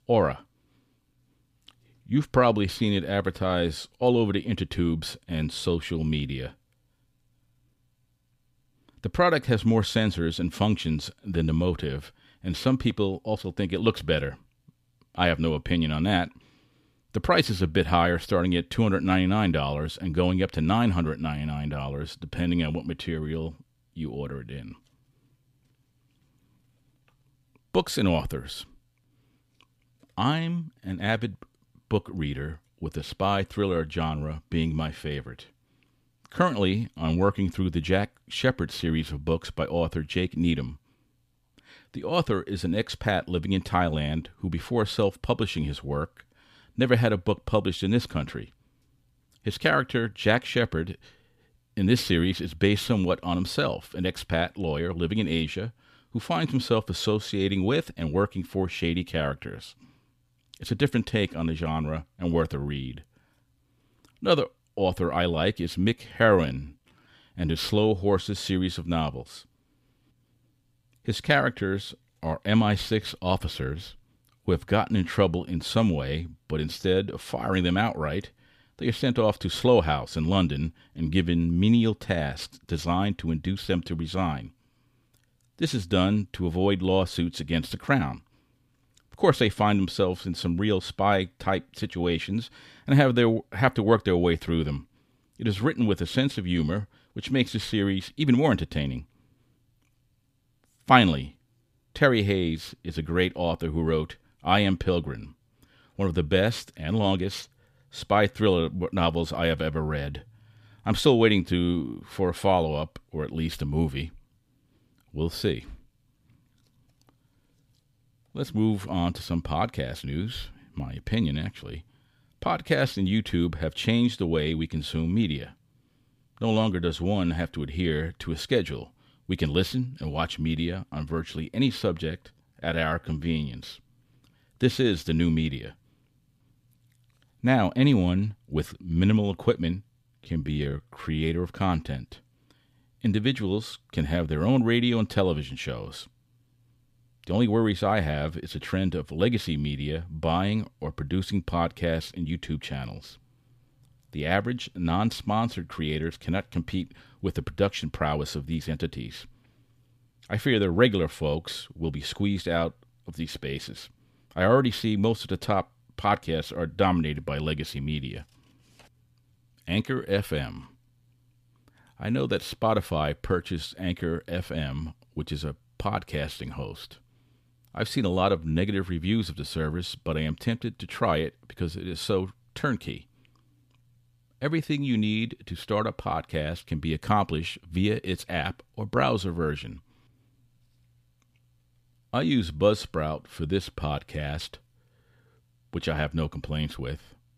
Aura. You've probably seen it advertised all over the intertubes and social media. The product has more sensors and functions than the Motive, and some people also think it looks better. I have no opinion on that. The price is a bit higher, starting at $299 and going up to $999, depending on what material you order it in. Books and authors. I'm an avid book reader, with the spy thriller genre being my favorite. Currently, I'm working through the Jack Shepard series of books by author Jake Needham. The author is an expat living in Thailand who, before self publishing his work, Never had a book published in this country. His character, Jack Shepard, in this series is based somewhat on himself, an expat lawyer living in Asia who finds himself associating with and working for shady characters. It's a different take on the genre and worth a read. Another author I like is Mick Heron and his Slow Horses series of novels. His characters are MI6 officers who have gotten in trouble in some way, but instead of firing them outright, they are sent off to Slow House in London and given menial tasks designed to induce them to resign. This is done to avoid lawsuits against the Crown. Of course, they find themselves in some real spy-type situations and have, their, have to work their way through them. It is written with a sense of humor, which makes the series even more entertaining. Finally, Terry Hayes is a great author who wrote... I Am Pilgrim, one of the best and longest spy thriller novels I have ever read. I'm still waiting to, for a follow up or at least a movie. We'll see. Let's move on to some podcast news, my opinion, actually. Podcasts and YouTube have changed the way we consume media. No longer does one have to adhere to a schedule, we can listen and watch media on virtually any subject at our convenience. This is the new media. Now, anyone with minimal equipment can be a creator of content. Individuals can have their own radio and television shows. The only worries I have is a trend of legacy media buying or producing podcasts and YouTube channels. The average non sponsored creators cannot compete with the production prowess of these entities. I fear the regular folks will be squeezed out of these spaces. I already see most of the top podcasts are dominated by legacy media. Anchor FM. I know that Spotify purchased Anchor FM, which is a podcasting host. I've seen a lot of negative reviews of the service, but I am tempted to try it because it is so turnkey. Everything you need to start a podcast can be accomplished via its app or browser version. I use Buzzsprout for this podcast, which I have no complaints with.